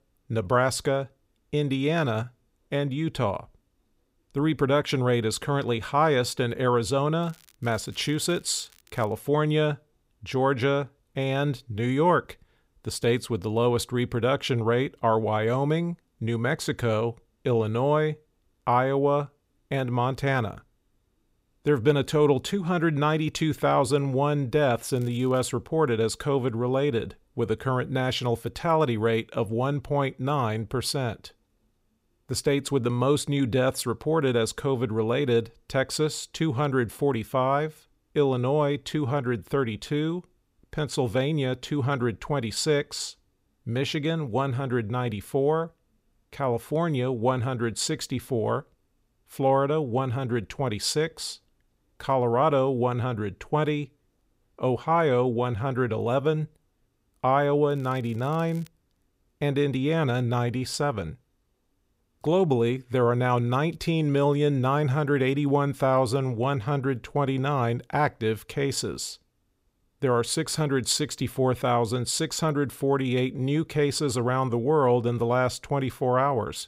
Nebraska, Indiana, and Utah. The reproduction rate is currently highest in Arizona, Massachusetts, California, Georgia, and New York. The states with the lowest reproduction rate are Wyoming. New Mexico, Illinois, Iowa, and Montana. There have been a total 292,001 deaths in the US reported as COVID-related with a current national fatality rate of 1.9%. The states with the most new deaths reported as COVID-related: Texas 245, Illinois 232, Pennsylvania 226, Michigan 194, California 164, Florida 126, Colorado 120, Ohio 111, Iowa 99, and Indiana 97. Globally, there are now 19,981,129 active cases. There are 664,648 new cases around the world in the last 24 hours,